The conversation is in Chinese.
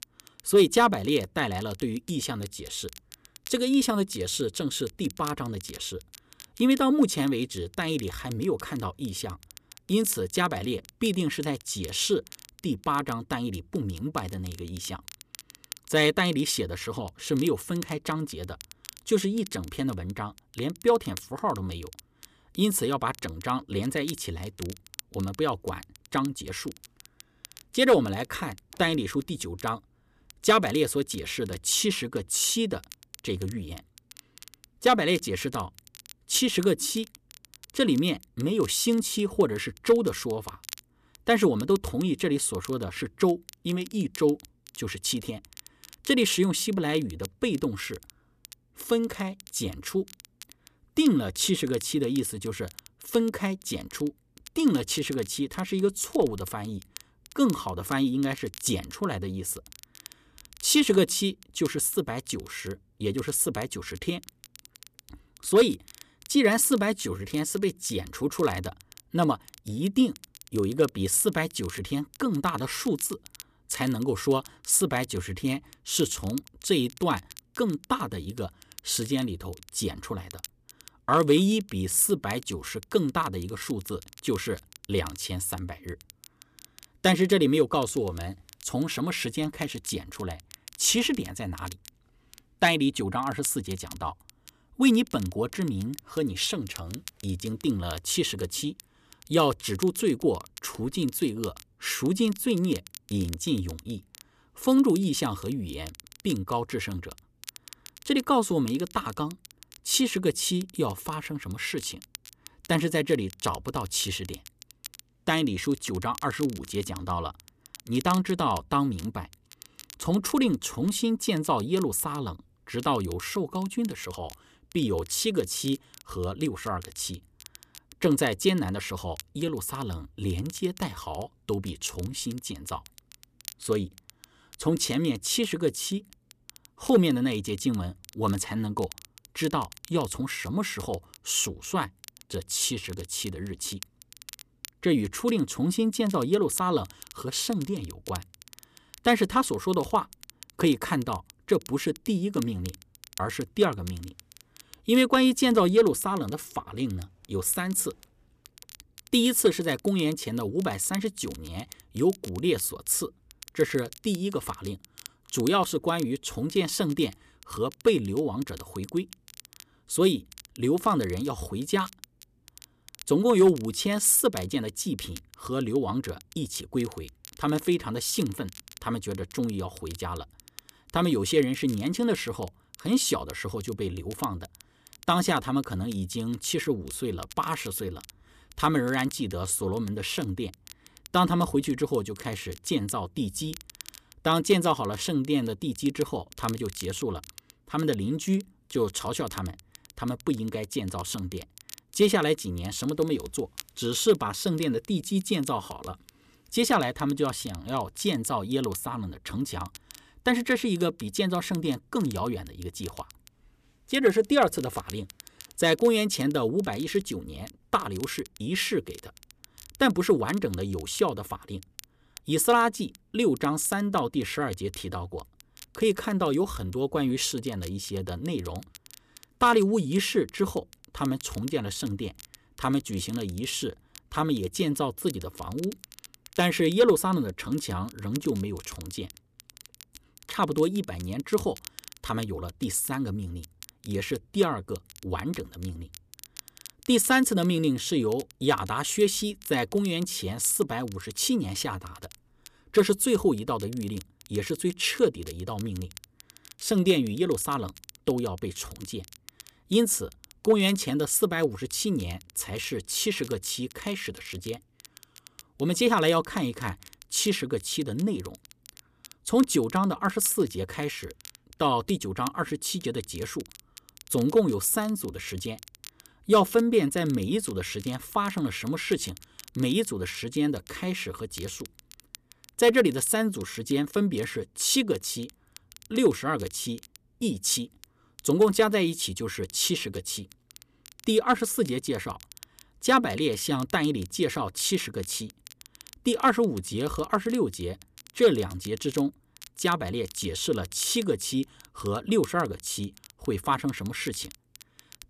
。所以加百列带来了对于意象的解释，这个意象的解释正是第八章的解释。因为到目前为止，单一里还没有看到异象，因此加百列必定是在解释第八章单一里不明白的那个异象。在单一里写的时候是没有分开章节的，就是一整篇的文章，连标点符号都没有，因此要把整章连在一起来读。我们不要管章节数。接着我们来看单一里书第九章，加百列所解释的七十个七的这个预言。加百列解释道。七十个七，这里面没有星期或者是周的说法，但是我们都同意这里所说的是周，因为一周就是七天。这里使用希伯来语的被动式，分开减出，定了七十个七的意思就是分开减出定了七十个七。它是一个错误的翻译，更好的翻译应该是减出来的意思。七十个七就是四百九十，也就是四百九十天，所以。既然四百九十天是被减除出来的，那么一定有一个比四百九十天更大的数字，才能够说四百九十天是从这一段更大的一个时间里头减出来的。而唯一比四百九十更大的一个数字就是两千三百日。但是这里没有告诉我们从什么时间开始减出来，起始点在哪里。代理九章二十四节讲到。为你本国之民和你圣城已经定了七十个期，要止住罪过，除尽罪恶，赎尽罪孽，引尽永义，封住异象和预言，并高至圣者。这里告诉我们一个大纲：七十个期要发生什么事情，但是在这里找不到起始点。丹尼书九章二十五节讲到了，你当知道，当明白，从出令重新建造耶路撒冷，直到有受高君的时候。必有七个七和六十二个七。正在艰难的时候，耶路撒冷连接带号都必重新建造。所以，从前面七十个七，后面的那一节经文，我们才能够知道要从什么时候数算这七十个七的日期。这与初令重新建造耶路撒冷和圣殿有关。但是他所说的话，可以看到，这不是第一个命令，而是第二个命令。因为关于建造耶路撒冷的法令呢，有三次。第一次是在公元前的五百三十九年，由古列所赐，这是第一个法令，主要是关于重建圣殿和被流亡者的回归。所以流放的人要回家，总共有五千四百件的祭品和流亡者一起归回。他们非常的兴奋，他们觉得终于要回家了。他们有些人是年轻的时候，很小的时候就被流放的。当下他们可能已经七十五岁了，八十岁了，他们仍然记得所罗门的圣殿。当他们回去之后，就开始建造地基。当建造好了圣殿的地基之后，他们就结束了。他们的邻居就嘲笑他们，他们不应该建造圣殿。接下来几年什么都没有做，只是把圣殿的地基建造好了。接下来他们就要想要建造耶路撒冷的城墙，但是这是一个比建造圣殿更遥远的一个计划。接着是第二次的法令，在公元前的五百一十九年，大流士仪世给的，但不是完整的有效的法令。以斯拉记六章三到第十二节提到过，可以看到有很多关于事件的一些的内容。大利乌一世之后，他们重建了圣殿，他们举行了仪式，他们也建造自己的房屋，但是耶路撒冷的城墙仍旧没有重建。差不多一百年之后，他们有了第三个命令。也是第二个完整的命令。第三次的命令是由亚达薛西在公元前四百五十七年下达的，这是最后一道的谕令，也是最彻底的一道命令。圣殿与耶路撒冷都要被重建，因此公元前的四百五十七年才是七十个期开始的时间。我们接下来要看一看七十个期的内容，从九章的二十四节开始，到第九章二十七节的结束。总共有三组的时间，要分辨在每一组的时间发生了什么事情，每一组的时间的开始和结束。在这里的三组时间分别是七个七、六十二个七、一七，总共加在一起就是七十个七。第二十四节介绍加百列向但以里介绍七十个七。第二十五节和二十六节这两节之中，加百列解释了七个七和六十二个七。会发生什么事情